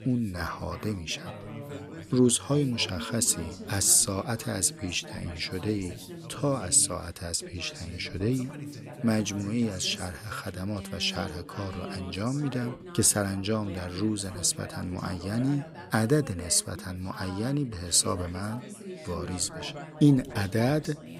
اون نهاده میشم روزهای مشخصی از ساعت از پیش تعیین شده ای تا از ساعت از پیش تعیین شده ای مجموعی از شرح خدمات و شرح کار را انجام میدم که سرانجام در روز نسبتا معینی عدد نسبتا معینی به حساب من واریز بشه این عدد